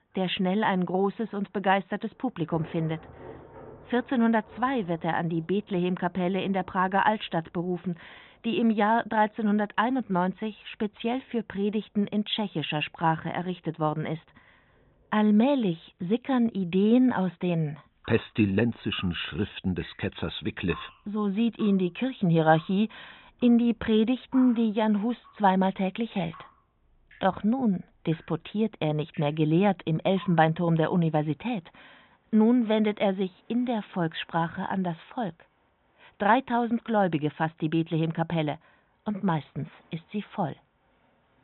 Der schnell ein großes und begeistertes Publikum findet. 1402 wird er an die Bethlehemkapelle in der Prager Altstadt berufen, die im Jahr 1391 speziell für Predigten in tschechischer Sprache errichtet worden ist. Allmählich sickern Ideen aus den pestilenzischen Schriften des Ketzers Wycliffe, so sieht ihn die Kirchenhierarchie, in die Predigten, die Jan Hus zweimal täglich hält. Doch nun disputiert er nicht mehr gelehrt im Elfenbeinturm der Universität. Nun wendet er sich in der Volkssprache an das Volk. 3000 Gläubige fasst die Bethlehemkapelle und meistens ist sie voll.